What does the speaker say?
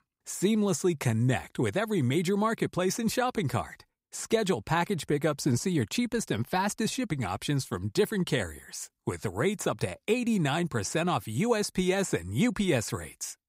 seamlessly connect with every major marketplace and shopping cart. Schedule package pickups and see your cheapest and fastest shipping options from different carriers. With rates up to 89% off USPS and UPS rates.